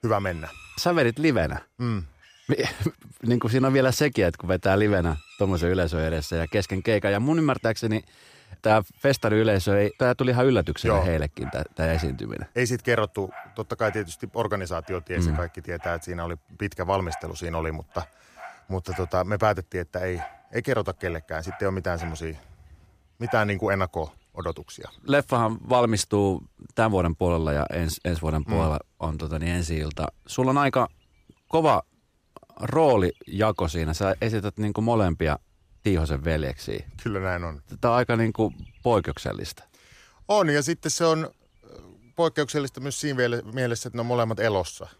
hyvä mennä. Sä livenä. Mm. niin siinä on vielä sekin, että kun vetää livenä, tuommoisen yleisö edessä ja kesken keikan. Ja mun ymmärtääkseni tämä festari yleisö, tämä tuli ihan yllätykseksi heillekin tämä esiintyminen. Ei siitä kerrottu, totta kai tietysti organisaatio tietää, mm. kaikki tietää, että siinä oli pitkä valmistelu siinä oli, mutta, mutta tota, me päätettiin, että ei, ei, kerrota kellekään. Sitten ei ole mitään semmoisia, mitään niin Odotuksia. Leffahan valmistuu tämän vuoden puolella ja ens, ensi vuoden mm. puolella on tota niin ensi ilta. Sulla on aika kova roolijako siinä. Sä esität niin kuin molempia Tiihosen veljeksiä. Kyllä näin on. Tää on aika niin poikkeuksellista. On, ja sitten se on poikkeuksellista myös siinä mielessä, että ne on molemmat elossa.